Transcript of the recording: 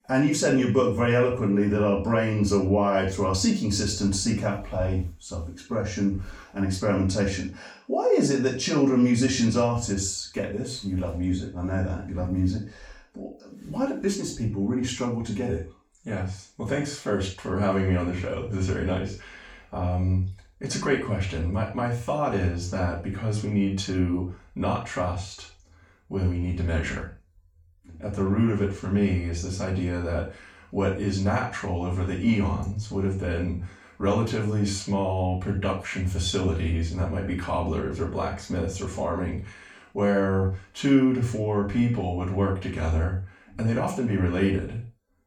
and you said in your book very eloquently that our brains are wired through our seeking system to seek out play, self-expression, and experimentation. why is it that children, musicians, artists get this? you love music. i know that. you love music. but why do business people really struggle to get it? yes. well, thanks first for having me on the show. this is very nice. Um, it's a great question. My, my thought is that because we need to not trust where we need to measure. At the root of it for me is this idea that what is natural over the eons would have been relatively small production facilities, and that might be cobblers or blacksmiths or farming, where two to four people would work together and they'd often be related